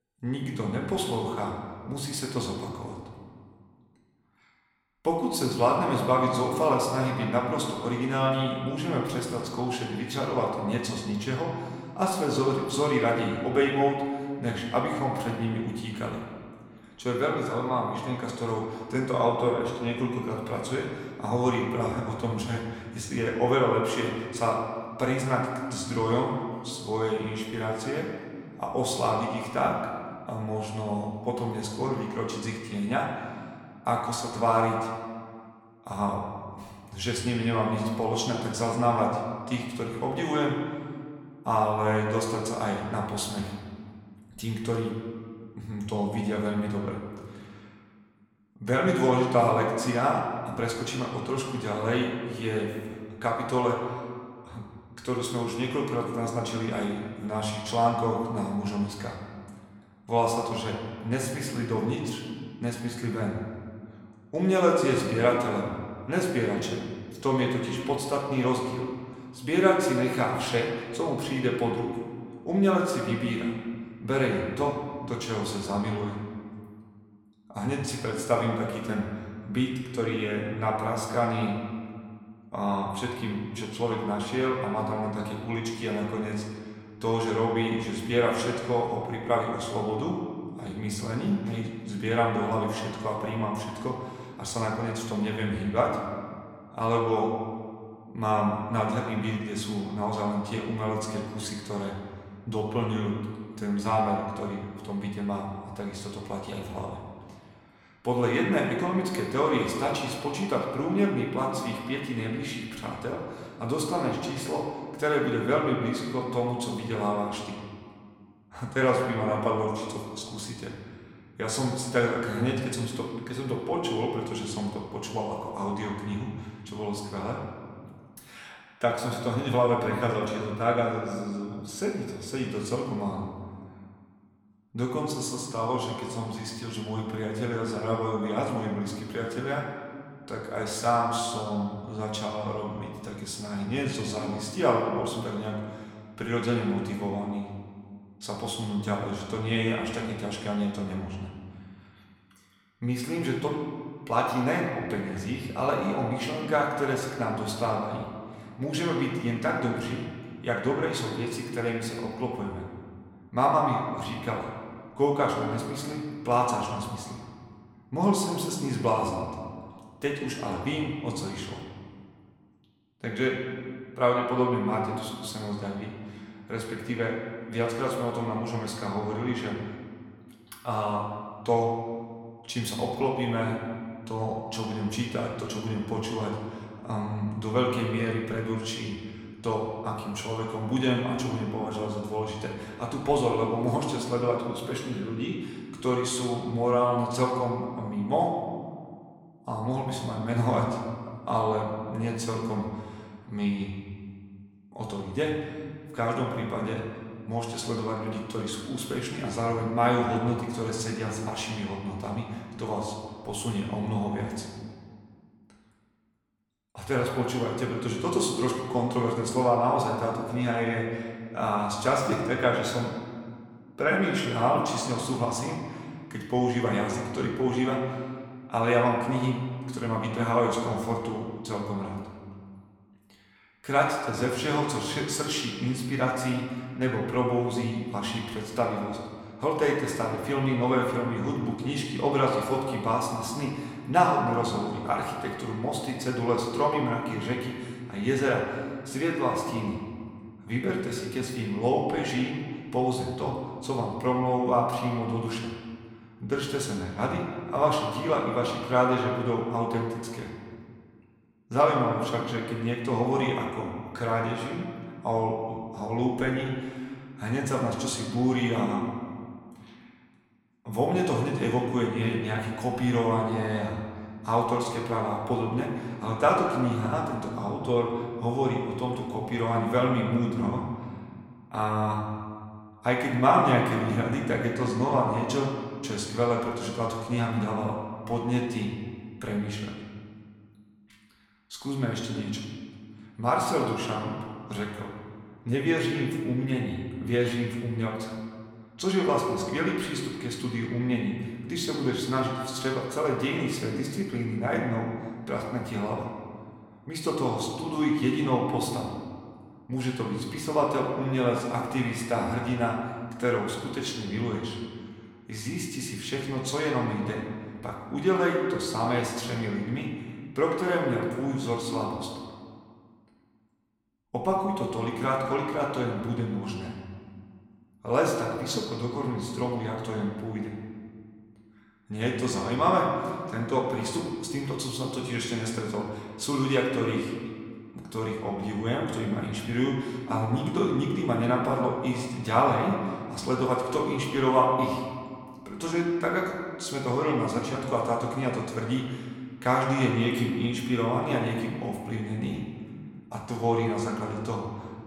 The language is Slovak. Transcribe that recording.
nikto neposlouchá, Musí sa to zopakovať. Pokud sa zvládneme zbaviť zoufale snahy byť naprosto originální, môžeme prestať skúšať vyčarovať niečo z ničeho a své vzory ich obejmout, než abychom pred nimi utíkali. Čo je veľmi zaujímavá myšlienka, s ktorou tento autor ešte niekoľkokrát pracuje a hovorí práve o tom, že je oveľa lepšie sa priznať k zdrojom svojej inšpirácie a osláviť ich tak a možno potom neskôr vykročiť z ich tieňa, ako sa tváriť a že s nimi nemám nič spoločné, tak zaznávať tých, ktorých obdivujem, ale dostať sa aj na posmech tým, ktorí to vidia veľmi dobre. Veľmi dôležitá lekcia, a preskočíme o trošku ďalej, je v kapitole, ktorú sme už niekoľkokrát naznačili aj v našich článkoch na mužomeská. Volá sa to, že nesmysly dovnitř, nesmysly ven. Umelec je zbieratelem, nezbieračem. V tom je totiž podstatný rozdiel. Zbierač si nechá vše, co mu príde pod ruku. Umelec si vybíra. Bere jen to, do čeho sa zamiluje. A hneď si predstavím taký ten byt, ktorý je napráskaný všetkým, čo človek našiel a má tam len také uličky a nakoniec to, že robí, že zbiera všetko, ho pripraví o slobodu, aj v myslení, hej, zbieram do hlavy všetko a príjmam všetko, a sa nakoniec v tom neviem hýbať, alebo mám nádherný byt, kde sú naozaj len tie umelecké kusy, ktoré doplňujú ten zámer, ktorý v tom byte mám a takisto to platí aj v hlave. Podle jedné ekonomické teórie stačí spočítať prúmierný plat svojich 5 najbližších přátel a dostaneš číslo, ktoré bude veľmi blízko tomu, co vydeláváš ty. A teraz by ma napadlo, či to skúsite. Ja som si tak, tak hneď, keď som, si to, keď som to počul, pretože som to počúval ako audioknihu, čo bolo skvelé, tak som si to hneď v hlave prechádzal, či je to tak, a z, z, sedí to, sedí to celkom áno. Dokonca sa stalo, že keď som zistil, že moji priatelia zarábajú viac, moji blízki priatelia, tak aj sám som začal robiť také snahy. Nie zo závisti, ale bol som tak nejak prirodzene motivovaný sa posunúť ďalej, že to nie je až také ťažké a nie je to nemožné. Myslím, že to platí nejen o peniazích, ale i o myšlenkách, ktoré sa k nám dostávajú. Môžeme byť jen tak dobrí, jak dobré sú veci, ktorémi sa obklopujeme. Mama mi říkala koukáš na nesmysly, plácaš nesmysly. Mohol som sa s ním zblázniť, teď už ale vím, o co išlo. Takže pravdepodobne máte tú skúsenosť aj vy. Respektíve, viackrát sme o tom na mužomestkách hovorili, že a to, čím sa obklopíme, to, čo budem čítať, to, čo budem počúvať, um, do veľkej miery predurčí to, akým človekom budem a čo budem považovať za dôležité. A tu pozor, lebo môžete sledovať úspešných ľudí, ktorí sú morálne celkom mimo a mohol by som aj menovať, ale nie celkom mi o to ide. V každom prípade môžete sledovať ľudí, ktorí sú úspešní a zároveň majú hodnoty, ktoré sedia s vašimi hodnotami a to vás posunie o mnoho viac. A teraz počúvajte, pretože toto sú trošku kontroverzné slova, naozaj táto kniha je a z časti taká, že som premýšľal, či s ňou súhlasím, keď používa jazyk, ktorý používa, ale ja mám knihy, ktoré ma vytrhávajú z komfortu celkom rád. Kráťte ze všeho, čo še- srší inšpirácií nebo probouzí vaši predstavivosť. Hľtejte staré filmy, nové filmy, hudbu, knižky, obrazy, fotky, básne, sny, náhodné rozhovory, architektúru, mosty, cedule, stromy, mraky, řeky a jezera, svietlá stíny. A vyberte si ke svým loupežím pouze to, co vám promlouvá přímo do duše. Držte sa mé rady a vaše díla i vaše krádeže budú autentické. Zaujímavé však, že keď niekto hovorí ako o krádeži a o, l- a o lúpení, hneď sa v nás čosi búri a vo mne to hneď evokuje nejaké kopírovanie a autorské práva a podobne, ale táto kniha, tento autor hovorí o tomto kopírovaní veľmi múdro a aj keď mám nejaké výhrady, tak je to znova niečo, čo je skvelé, pretože táto kniha mi dáva podnety premyšľať. Skúsme ešte niečo. Marcel Duchamp povedal, nevieřím v umenie, verím v umelce. Což je vlastne skvelý prístup ke studiu umnení, keď sa budeš snažiť vstřebať celé dejiny své disciplíny na jednou, praskne ti hlava. Místo toho studuj jedinou postavu. Môže to byť spisovateľ, umelec, aktivista, hrdina, ktorú skutočne miluješ. Zisti si všechno, co jenom ide, pak udelej to samé s třemi lidmi, pro ktoré mal tvoj vzor slabost. Opakuj to tolikrát, kolikrát to jen bude možné. Lesť tak vysoko do koruny stromu, jak to jen pôjde. Nie je to zaujímavé? Tento prístup, s týmto som sa totiž ešte nestretol. Sú ľudia, ktorých, ktorých obdivujem, ktorí ma inšpirujú, ale nikto, nikdy ma nenapadlo ísť ďalej a sledovať, kto inšpiroval ich. Pretože, tak ako sme to hovorili na začiatku a táto kniha to tvrdí, každý je niekým inšpirovaný a niekým ovplyvnený a tvorí na základe toho.